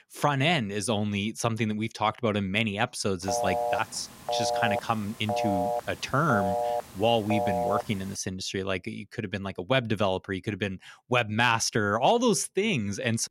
front end is only something that we've talked about in many episodes is like that's just kind of come into a term while we've been working in this industry. Like you could have been like a web developer, you could have been webmaster, all those things. And so